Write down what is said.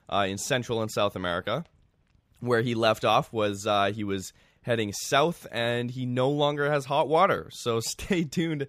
uh, in Central and South America. Where he left off was uh, he was heading south and he no longer has hot water. So stay tuned